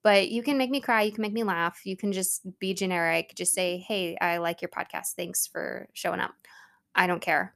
but you can make me cry you can make me laugh you can just be generic just say hey i like your podcast thanks for showing up i don't care